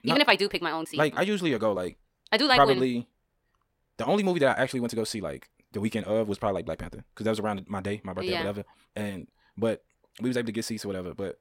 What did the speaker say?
even if I do pick my own seat. Like I usually go. Like I do like probably when, the only movie that I actually went to go see like the weekend of was probably like black panther because that was around my day my birthday yeah. or whatever and but we was able to get seats or whatever but